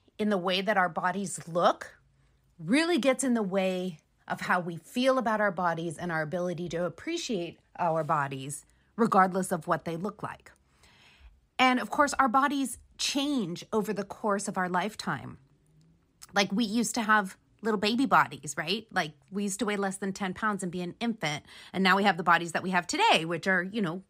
in the way that our bodies look really gets in the way of how we feel about our bodies and our ability to appreciate our bodies, regardless of what they look like. And of course, our bodies change over the course of our lifetime. Like we used to have. Little baby bodies, right? Like we used to weigh less than 10 pounds and be an infant. And now we have the bodies that we have today, which are, you know,